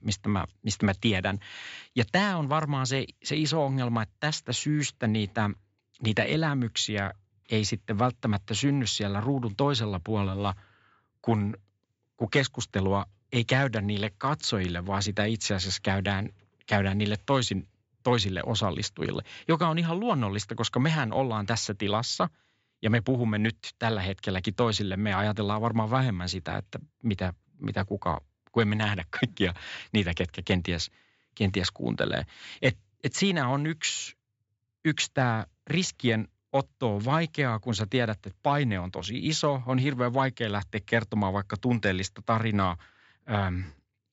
mistä, mä, mistä, mä, tiedän. Ja tämä on varmaan se, se, iso ongelma, että tästä syystä niitä, niitä elämyksiä ei sitten välttämättä synny siellä ruudun toisella puolella, kun kun keskustelua ei käydä niille katsojille, vaan sitä itse asiassa käydään, käydään niille toisin, toisille osallistujille. Joka on ihan luonnollista, koska mehän ollaan tässä tilassa ja me puhumme nyt tällä hetkelläkin toisille. Me ajatellaan varmaan vähemmän sitä, että mitä, mitä kuka, kun emme nähdä kaikkia niitä, ketkä kenties, kenties kuuntelee. Et, et, siinä on yksi, yksi tämä riskien Otto, on vaikeaa, kun sä tiedät, että paine on tosi iso. On hirveän vaikea lähteä kertomaan vaikka tunteellista tarinaa.